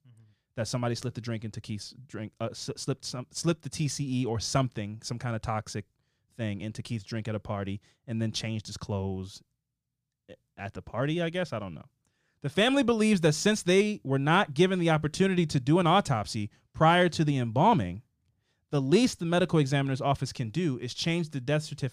that somebody slipped the drink into Keith's drink, uh, slipped some, slipped the TCE or something, some kind of toxic thing into Keith's drink at a party, and then changed his clothes at the party. I guess I don't know. The family believes that since they were not given the opportunity to do an autopsy prior to the embalming the least the medical examiner's office can do is change the death